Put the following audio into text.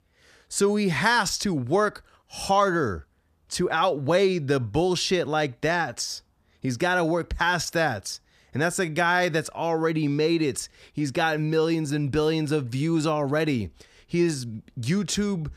So, he has to work harder to outweigh the bullshit like that. He's gotta work past that. And that's a guy that's already made it. He's got millions and billions of views already. His YouTube